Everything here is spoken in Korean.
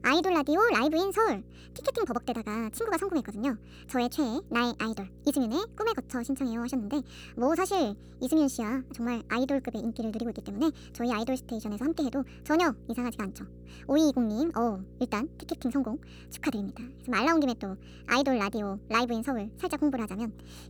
아이돌 라디오 라이브인 서울. 티켓팅 버벅대다가 친구가 성공했거든요. 저의 최애 나의 아이돌 이승윤의 꿈에 거쳐 신청해요 하셨는데 뭐 사실... 이승윤씨와 정말 아이돌급의 인기를 누리고 있기 때문에 저희 아이돌 스테이션에서 함께해도 전혀 이상하지가 않죠 5220님 어우, 일단 티켓팅 성공 축하드립니다 그래서 말 나온 김에 또 아이돌 라디오 라이브인 서울 살짝 홍보를 하자면